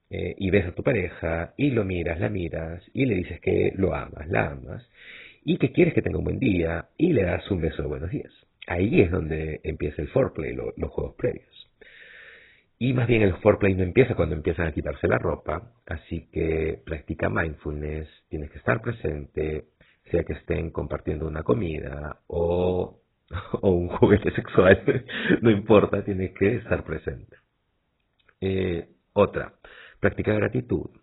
Eh, y ves a tu pareja, y lo miras, la miras, y le dices que lo amas, la amas, y que quieres que tenga un buen día, y le das un beso de buenos días. Ahí es donde empieza el foreplay, lo, los juegos previos. Y más bien el foreplay no empieza cuando empiezan a quitarse la ropa, así que practica mindfulness, tienes que estar presente, sea que estén compartiendo una comida o, o un juguete sexual, no importa, tienes que estar presente. Eh, otra. Practica gratitud